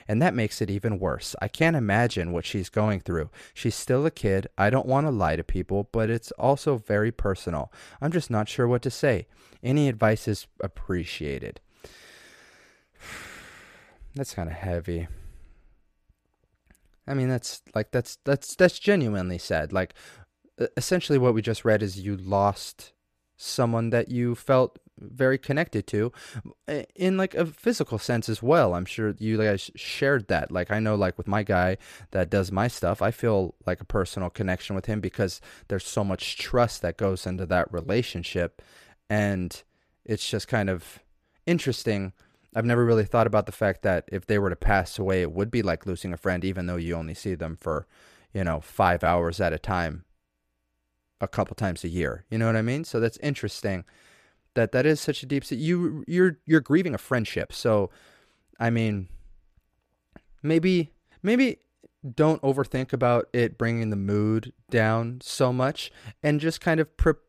and that makes it even worse. I can't imagine what she's Going through, she's still a kid. I don't want to lie to people, but it's also very personal. I'm just not sure what to say. Any advice is appreciated. that's kind of heavy. I mean, that's like that's that's that's genuinely sad. Like, essentially, what we just read is you lost someone that you felt very connected to in like a physical sense as well i'm sure you guys shared that like i know like with my guy that does my stuff i feel like a personal connection with him because there's so much trust that goes into that relationship and it's just kind of interesting i've never really thought about the fact that if they were to pass away it would be like losing a friend even though you only see them for you know five hours at a time a couple times a year, you know what I mean. So that's interesting, that that is such a deep. Sea. You you're you're grieving a friendship. So, I mean, maybe maybe don't overthink about it, bringing the mood down so much, and just kind of